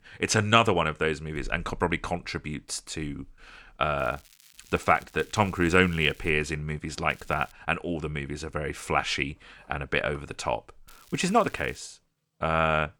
It's another one of those movies and co- probably contributes to, uh, the fact that Tom Cruise only appears in movies like that and all the movies are very flashy and a bit over the top, which is not the case. Uh,.